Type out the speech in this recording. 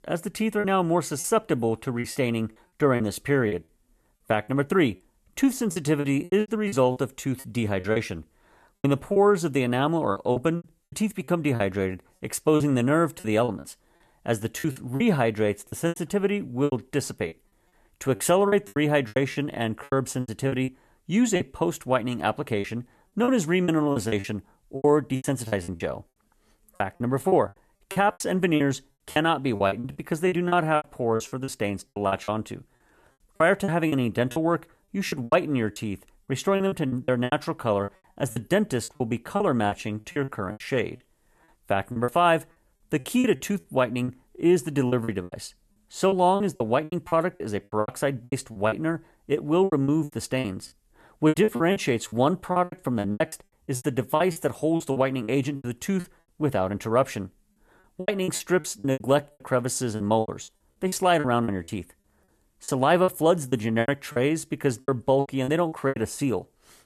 as the teeth are now more susceptible to restaining during this period. Fact number 3: Tooth sensitivity is the result of tooth dehydration. When the pores of the enamel are open, the teeth become dehydrated, exposing the nerve to the elements. As the tooth rehydrates, the sensitivity will dissipate. To accelerate the rehydration and curb sensitivity, use a post whitening application known as remineralization or desensitizing gel. Fact number four caps and veneers cannot be whitened because they do not have pores for the stains to latch onto. Prior to having any dental work, you should whiten your teeth, restoring them to their natural color. As the dentist will be color matching to your current shade. Fact number five: the key to tooth whitening is the delivery device. So long as the whitening product is a peroxide-based whitener, it will remove the stains. What differentiates one product from the next is the device that holds the whitening agent to the tooth without interruption. Whitening strips neglect the crevices and molars; they slide around on your teeth. Saliva floods the generic trays because they're bulky and they don't create a seal.